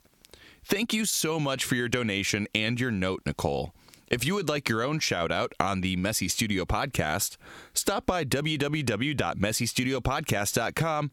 Thank you so much for your donation and your note, Nicole. If you would like your own shout out on the Messy Studio Podcast, stop by www.messystudiopodcast.com